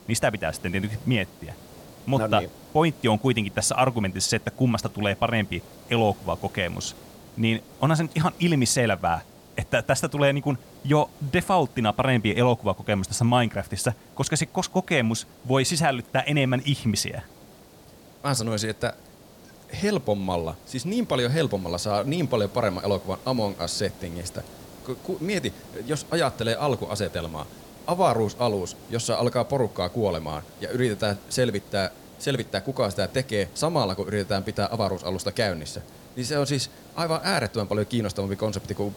niin sitä pitää sitten tietysti miettiä. Mutta no niin. pointti on kuitenkin tässä argumentissa se, että kummasta tulee parempi elokuvakokemus. Niin onhan se nyt ihan ilmiselvää, että tästä tulee niin jo defaulttina parempi elokuvakokemus tässä Minecraftissa, koska se kokemus voi sisällyttää enemmän ihmisiä. Mä sanoisin, että helpommalla, siis niin paljon helpommalla saa niin paljon paremman elokuvan Among Us-settingistä. K- k- mieti, jos ajattelee alkuasetelmaa, avaruusalus, jossa alkaa porukkaa kuolemaan ja yritetään selvittää, selvittää, kuka sitä tekee samalla, kun yritetään pitää avaruusalusta käynnissä, niin se on siis aivan äärettömän paljon kiinnostavampi konsepti kuin